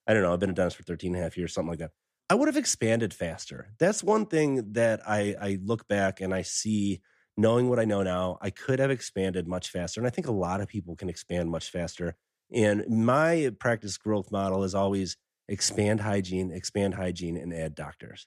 I don't know. I've been a dentist for 13 and a half years, something like that. I would have expanded faster. That's one thing that I I look back and I see knowing what I know now. I could have expanded much faster. And I think a lot of people can expand much faster. And my practice growth model is always expand hygiene, expand hygiene and add doctors.